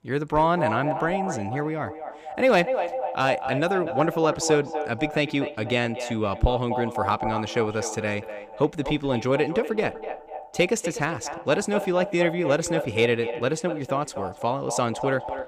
you're the brawn, and I'm the brains, and here we are. Anyway, uh, another wonderful episode. A big thank you again to uh, Paul Holmgren for hopping on the show with us today. Hope the people enjoyed it. And don't forget, take us to task. Let us know if you liked the interview. Let us know if you hated it. Let us know what your thoughts were. Follow us on Twitter